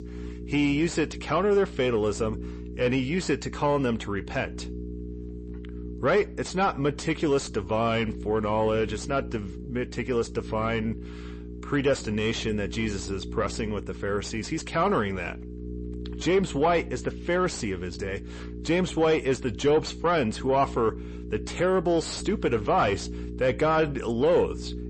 he used it to counter their fatalism and he used it to call on them to repent right it's not meticulous divine foreknowledge it's not div- meticulous divine predestination that Jesus is pressing with the Pharisees he's countering that james white is the pharisee of his day james white is the job's friends who offer the terrible stupid advice that god loathes